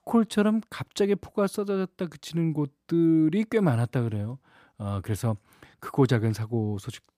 갑자기 폭우가 쏟아졌다 그치는 곳들이 꽤 많았다 그래요. 어, 그래서, 크고 작은 사고